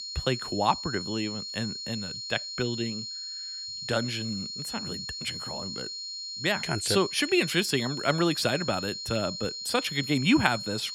play cooperatively and in, in, in a deck building dungeon it's not really dungeon crawling but yeah. Concept. So it should be interesting. I'm, I'm really excited about it. uh But such a good game. You have this.